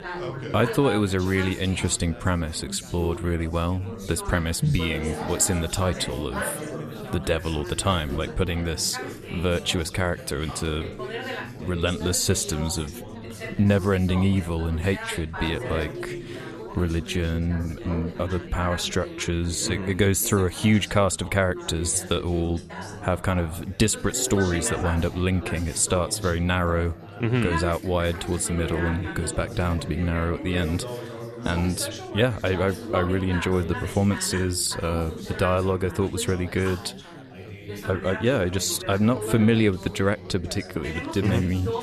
I thought it was a really interesting premise explored really well. this premise mm-hmm. being what's in the title of the devil all the Time, like putting this virtuous character into relentless systems of. Never-ending evil and hatred, be it like religion and other power structures. Mm-hmm. It, it goes through a huge cast of characters that all have kind of disparate stories that wind up linking. It starts very narrow, mm-hmm. goes out wide towards the middle, and goes back down to being narrow at the end. And yeah, I I, I really enjoyed the performances. Uh, the dialogue I thought was really good. I, I yeah, I just I'm not familiar with the director particularly, but it did mm-hmm. make me.